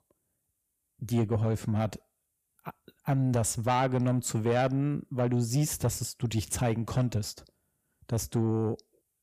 Dir geholfen hat, anders wahrgenommen zu werden, weil du siehst, dass es du dich zeigen konntest, dass du